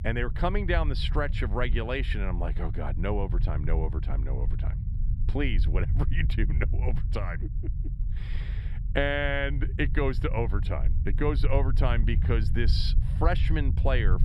And they were coming down the stretch of regulation, and I'm like, oh God, no overtime, no overtime, no overtime. Please, whatever you do, no overtime. and it goes to overtime. It goes to overtime because this freshman player